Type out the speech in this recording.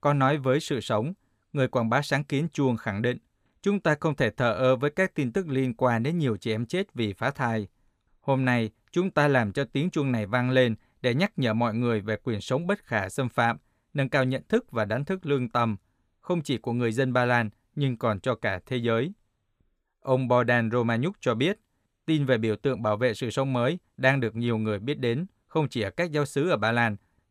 có nói với sự sống, người quảng bá sáng kiến chuông khẳng định, chúng ta không thể thờ ơ với các tin tức liên quan đến nhiều chị em chết vì phá thai. Hôm nay, chúng ta làm cho tiếng chuông này vang lên để nhắc nhở mọi người về quyền sống bất khả xâm phạm, nâng cao nhận thức và đánh thức lương tâm, không chỉ của người dân Ba Lan, nhưng còn cho cả thế giới. Ông Bordan Romanyuk cho biết, tin về biểu tượng bảo vệ sự sống mới đang được nhiều người biết đến không chỉ ở các giáo sứ ở Ba Lan,